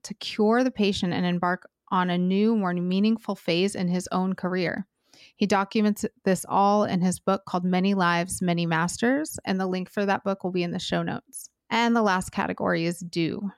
to cure the patient and embark on a new, more meaningful phase in his own career. He documents this all in his book called Many Lives, Many Masters, and the link for that book will be in the show notes. And the last category is Do